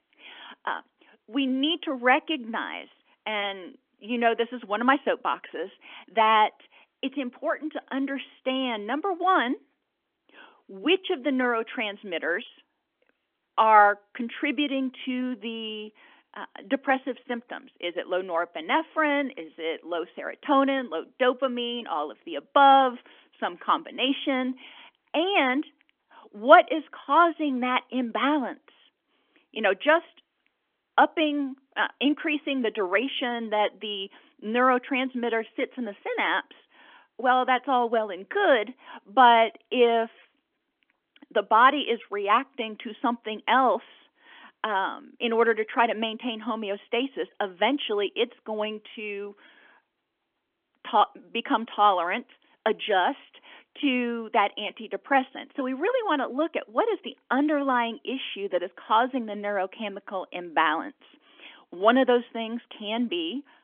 Uh, we need to recognize, and you know, this is one of my soapboxes, that it's important to understand number one, Which of the neurotransmitters are contributing to the uh, depressive symptoms? Is it low norepinephrine? Is it low serotonin, low dopamine, all of the above, some combination? And what is causing that imbalance? You know, just upping, uh, increasing the duration that the neurotransmitter sits in the synapse, well, that's all well and good. But if the body is reacting to something else um, in order to try to maintain homeostasis eventually it's going to, to- become tolerant adjust to that antidepressant so we really want to look at what is the underlying issue that is causing the neurochemical imbalance one of those things can be